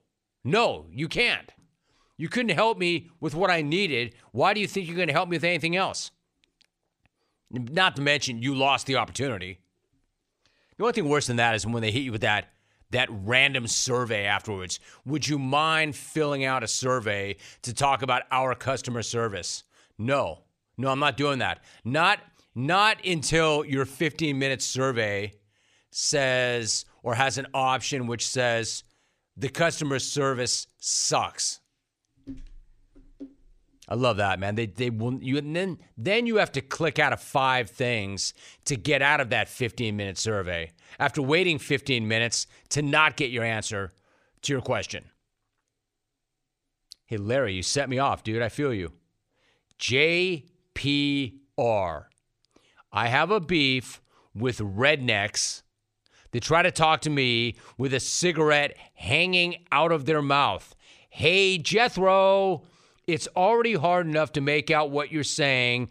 no you can't you couldn't help me with what i needed why do you think you're going to help me with anything else not to mention you lost the opportunity the only thing worse than that is when they hit you with that, that random survey afterwards would you mind filling out a survey to talk about our customer service no, no, I'm not doing that. Not not until your 15 minute survey says or has an option which says the customer service sucks. I love that, man. They they will you and then then you have to click out of five things to get out of that fifteen minute survey after waiting fifteen minutes to not get your answer to your question. Hey, Larry, you set me off, dude. I feel you j.p.r i have a beef with rednecks they try to talk to me with a cigarette hanging out of their mouth hey jethro it's already hard enough to make out what you're saying